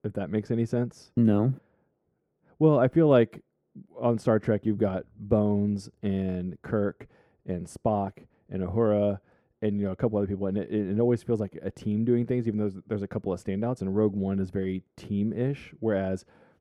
If that makes any sense. No. Well, I feel like on Star Trek you've got Bones and Kirk and Spock and Uhura and you know a couple other people and it, it, it always feels like a team doing things even though there's, there's a couple of standouts and Rogue One is very team-ish whereas